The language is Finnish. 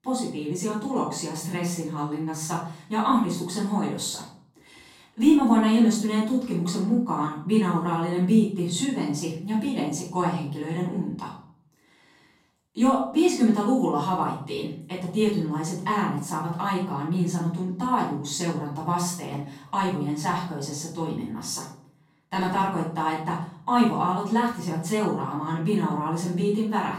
positiivisia tuloksia stressinhallinnassa ja ahdistuksen hoidossa. Viime vuonna ilmestyneen tutkimuksen mukaan binauraalinen biitti syvensi ja pidensi koehenkilöiden unta. Jo 50-luvulla havaittiin, että tietynlaiset äänet saavat aikaan niin sanotun taajuusseurantavasteen aivojen sähköisessä toiminnassa. Tämä tarkoittaa, että aivoaalot lähtisivät seuraamaan binauraalisen biitin